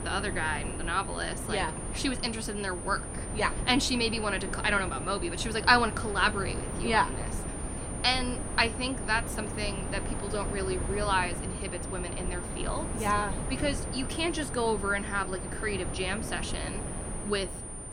the other guy the novelist like yeah. she was interested in their work yeah and she maybe wanted to i don't know about moby but she was like i want to collaborate with you yeah. on this and i think that's something that people don't really realize inhibits women in their fields yeah because you can't just go over and have like a creative jam session with